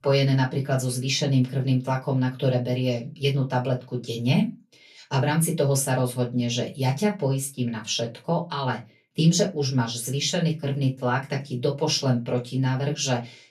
napríklad so zvýšeným krvným tlakom, na ktoré berie jednu tabletku denne. A v rámci toho sa rozhodne, že ja ťa poistím na všetko, ale tým, že už máš zvýšený krvný tlak, tak ti dopošlem proti návrh, že